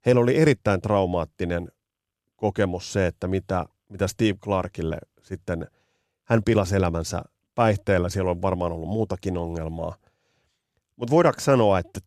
heillä oli erittäin traumaattinen kokemus se, että mitä, mitä Steve Clarkille sitten hän pilasi elämänsä päihteellä, siellä on varmaan ollut muutakin ongelmaa. Mutta voidaanko sanoa, että